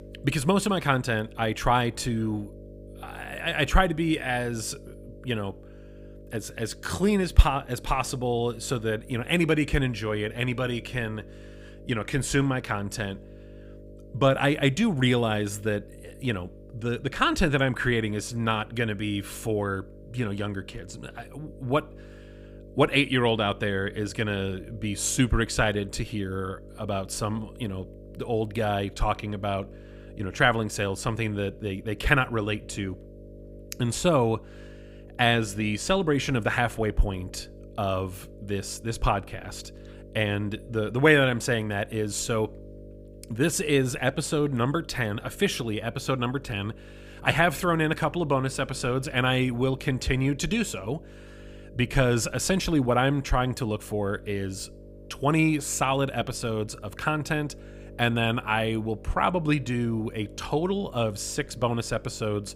because most of my content, I try to I, I try to be as you know. As, as clean as, po- as possible, so that you know anybody can enjoy it. Anybody can, you know, consume my content. But I, I do realize that you know the the content that I'm creating is not going to be for you know younger kids. I, what what eight year old out there is going to be super excited to hear about some you know the old guy talking about you know traveling sales, something that they they cannot relate to, and so as the celebration of the halfway point of this this podcast and the the way that I'm saying that is so this is episode number 10 officially episode number 10 I have thrown in a couple of bonus episodes and I will continue to do so because essentially what I'm trying to look for is 20 solid episodes of content and then I will probably do a total of six bonus episodes